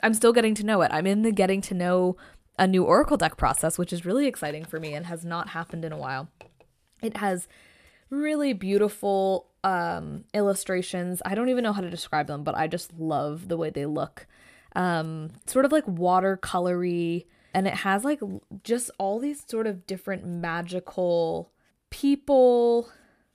I'm still getting to know it. I'm in the getting to know a new Oracle deck process, which is really exciting for me and has not happened in a while. It has really beautiful um illustrations. I don't even know how to describe them, but I just love the way they look. Um sort of like watercolory and it has like just all these sort of different magical people,